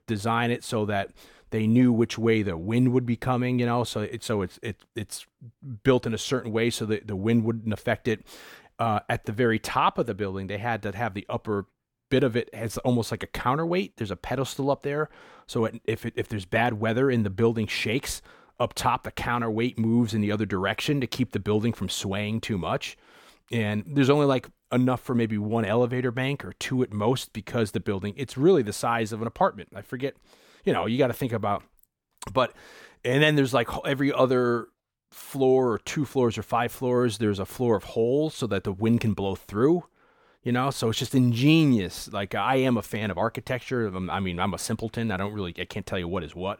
design it so that they knew which way the wind would be coming. You know, so it's so it's it, it's built in a certain way so that the wind wouldn't affect it. Uh, at the very top of the building, they had to have the upper bit of it as almost like a counterweight. There's a pedestal up there, so if it, if there's bad weather and the building shakes up top, the counterweight moves in the other direction to keep the building from swaying too much. And there's only like enough for maybe one elevator bank or two at most because the building it's really the size of an apartment. I forget, you know, you got to think about. But and then there's like every other. Floor or two floors or five floors, there's a floor of holes so that the wind can blow through, you know. So it's just ingenious. Like, I am a fan of architecture. I'm, I mean, I'm a simpleton. I don't really, I can't tell you what is what,